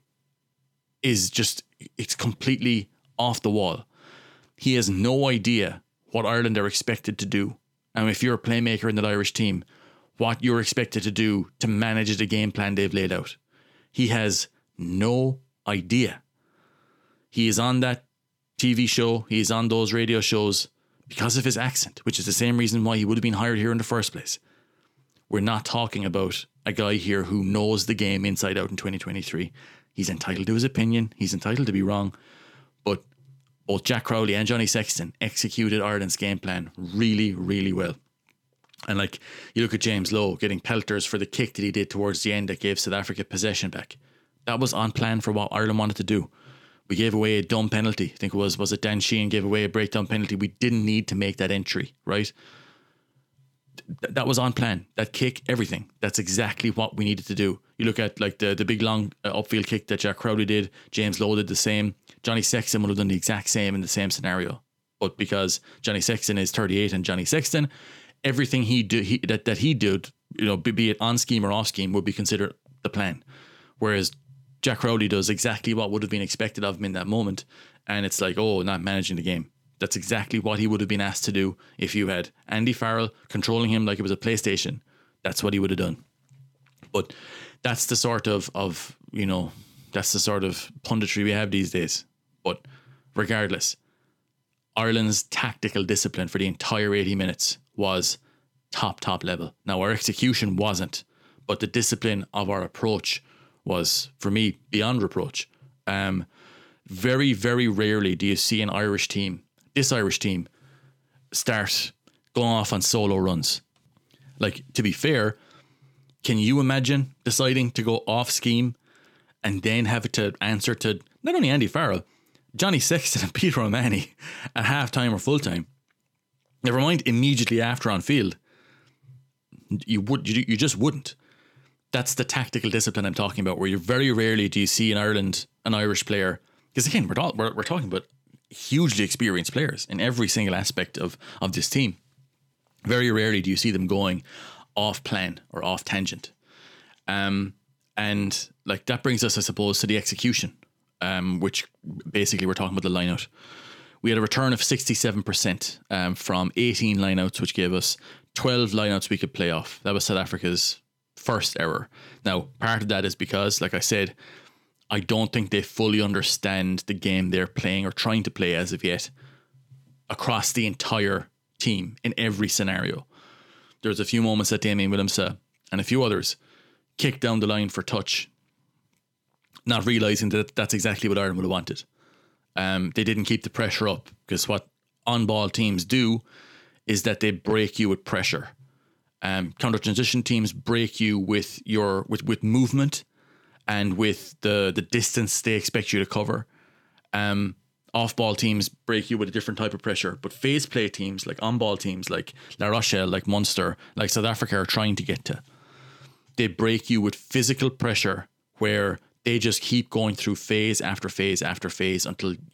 is just, it's completely off the wall. He has no idea what Ireland are expected to do. And if you're a playmaker in that Irish team, what you're expected to do to manage the game plan they've laid out. He has no idea. He is on that TV show. He's on those radio shows because of his accent, which is the same reason why he would have been hired here in the first place. We're not talking about a guy here who knows the game inside out in 2023. He's entitled to his opinion, he's entitled to be wrong. But both Jack Crowley and Johnny Sexton executed Ireland's game plan really, really well. And like you look at James Lowe getting pelters for the kick that he did towards the end that gave South Africa possession back. That was on plan for what Ireland wanted to do. We gave away a dumb penalty. I think it was was it Dan Sheen gave away a breakdown penalty. We didn't need to make that entry, right? Th- that was on plan. That kick, everything. That's exactly what we needed to do. You look at like the the big long upfield kick that Jack Crowley did. James Lowe did the same. Johnny Sexton would have done the exact same in the same scenario, but because Johnny Sexton is thirty eight and Johnny Sexton, everything he do he, that that he did, you know, be, be it on scheme or off scheme, would be considered the plan. Whereas Jack Crowley does exactly what would have been expected of him in that moment, and it's like, oh, not managing the game. That's exactly what he would have been asked to do if you had Andy Farrell controlling him like it was a PlayStation. That's what he would have done, but. That's the sort of, of, you know, that's the sort of punditry we have these days. but regardless, Ireland's tactical discipline for the entire 80 minutes was top, top level. Now our execution wasn't, but the discipline of our approach was, for me, beyond reproach. Um, very, very rarely do you see an Irish team, this Irish team, start going off on solo runs. Like, to be fair, can you imagine deciding to go off scheme and then have to answer to not only Andy Farrell Johnny Sexton and Peter Romany at half time or full time never mind immediately after on field you would you just wouldn't that's the tactical discipline I'm talking about where you very rarely do you see in Ireland an Irish player because again we're, not, we're we're talking about hugely experienced players in every single aspect of of this team very rarely do you see them going. Off plan or off tangent, um, and like that brings us, I suppose, to the execution, um, which basically we're talking about the lineout. We had a return of sixty-seven percent um, from eighteen lineouts, which gave us twelve lineouts we could play off. That was South Africa's first error. Now, part of that is because, like I said, I don't think they fully understand the game they're playing or trying to play as of yet across the entire team in every scenario. There's a few moments that Damien Williams and a few others kicked down the line for touch, not realising that that's exactly what Ireland would have wanted. Um, they didn't keep the pressure up because what on-ball teams do is that they break you with pressure. Um, counter-transition teams break you with your with, with movement and with the the distance they expect you to cover. Um, off ball teams break you with a different type of pressure, but phase play teams like on ball teams like La Rochelle, like Munster, like South Africa are trying to get to. They break you with physical pressure where they just keep going through phase after phase after phase until